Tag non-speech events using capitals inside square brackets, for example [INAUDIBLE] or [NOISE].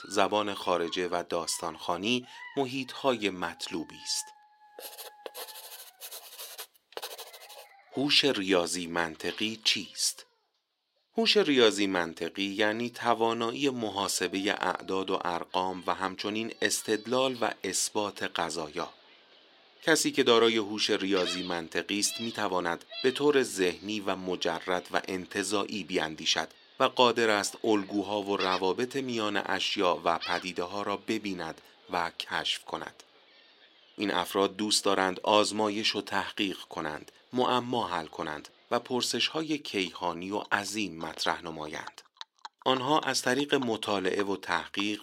زبان خارجه و داستانخانی محیط های مطلوبی است. هوش [تصفح] ریاضی منطقی چیست؟ هوش ریاضی منطقی یعنی توانایی محاسبه اعداد و ارقام و همچنین استدلال و اثبات قضایا. کسی که دارای هوش ریاضی منطقی است می تواند به طور ذهنی و مجرد و انتظایی بیاندیشد و قادر است الگوها و روابط میان اشیا و پدیده ها را ببیند و کشف کند. این افراد دوست دارند آزمایش و تحقیق کنند، معما حل کنند و پرسش های کیهانی و عظیم مطرح نمایند. آنها از طریق مطالعه و تحقیق